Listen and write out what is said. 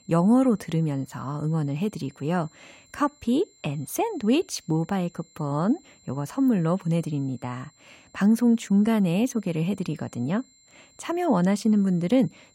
영어로 들으면서 응원을 해 드리고요. 커피 앤 샌드위치 모바일 쿠폰 이거 선물로 보내 드립니다. 방송 중간에 소개를 해 드리거든요. 참여 원하시는 분들은